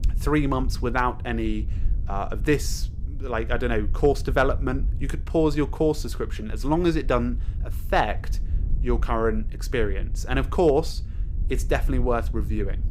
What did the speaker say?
three months without any uh, of this, like, I don't know, course development, you could pause your course description as long as it doesn't affect your current experience. And of course, it's definitely worth reviewing.